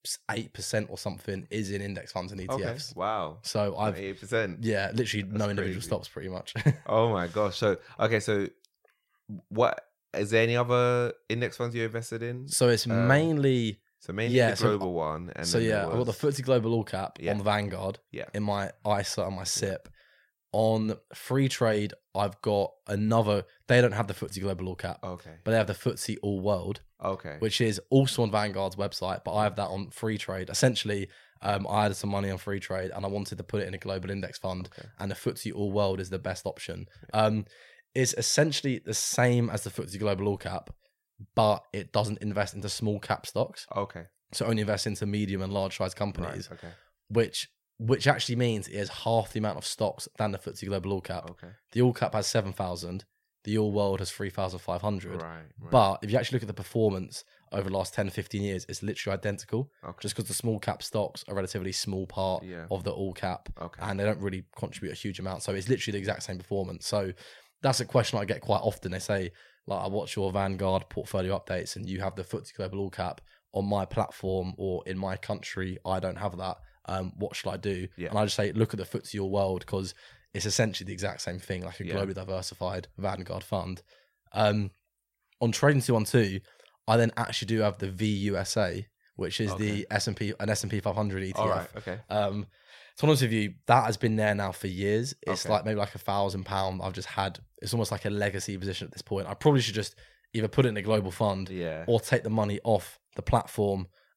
or something is in index funds and ETFs. Okay. Wow. So, I've percent Yeah, literally That's no individual crazy. stocks, pretty much. oh my gosh. So, okay. So, what is there any other index funds you invested in? So, it's um, mainly. So mainly yeah, the global so, one. And so yeah, was... I have got the FTSE Global All Cap yeah. on Vanguard. Yeah. In my ISA and my SIP, yeah. on Free Trade, I've got another. They don't have the FTSE Global All Cap. Okay. But they have the FTSE All World. Okay. Which is also on Vanguard's website, but I have that on Free Trade. Essentially, um, I had some money on Free Trade, and I wanted to put it in a global index fund, okay. and the FTSE All World is the best option. Okay. Um, is essentially the same as the FTSE Global All Cap. But it doesn't invest into small cap stocks. Okay. So only invest into medium and large sized companies. Right. Okay. Which which actually means it has half the amount of stocks than the FTSE Global All Cap. Okay. The All Cap has 7,000. The All World has 3,500. Right. right. But if you actually look at the performance over the last 10, 15 years, it's literally identical. Okay. Just because the small cap stocks are a relatively small part yeah. of the All Cap. Okay. And they don't really contribute a huge amount. So it's literally the exact same performance. So that's a question I get quite often. They say, like i watch your vanguard portfolio updates and you have the foot to global all cap on my platform or in my country i don't have that um what should i do yeah. and i just say look at the foot to your world because it's essentially the exact same thing like a globally yeah. diversified vanguard fund um on trading 212 i then actually do have the vusa which is okay. the s&p an s&p 500 etf right. okay um to honest with you, that has been there now for years. It's okay. like maybe like a thousand pound I've just had. It's almost like a legacy position at this point. I probably should just either put it in a global fund yeah. or take the money off the platform